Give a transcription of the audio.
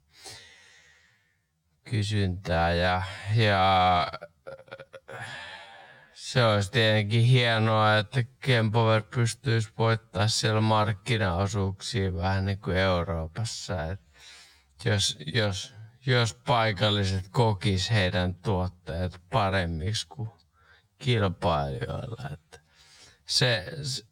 kysyntää ja, ja se olisi tietenkin hienoa, että Kempower pystyisi voittamaan siellä markkinaosuuksia vähän niin kuin Euroopassa, että jos, jos, jos, paikalliset kokis heidän tuotteet paremmiksi kuin kilpailijoilla. Että se,